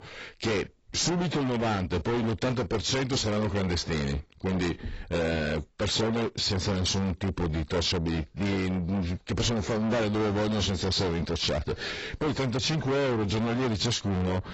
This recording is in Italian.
che. Subito il 90 e poi l'80% saranno clandestini. Quindi eh, persone senza nessun tipo di tracciabilità di, che possono andare dove vogliono senza essere rintracciate. Poi 35 euro giornalieri ciascuno